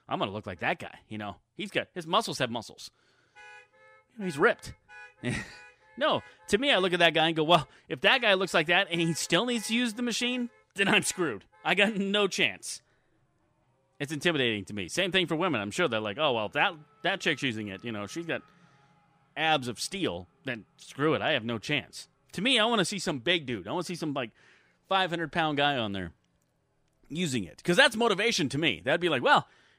I'm going to look like that guy." You know, he's got his muscles have muscles. You know, he's ripped. no, to me, I look at that guy and go, "Well, if that guy looks like that and he still needs to use the machine, then I'm screwed. I got no chance." It's intimidating to me. Same thing for women. I'm sure they're like, "Oh, well, that that chick's using it. You know, she's got." Abs of steel, then screw it. I have no chance. To me, I want to see some big dude. I want to see some like 500 pound guy on there using it because that's motivation to me. That'd be like, well,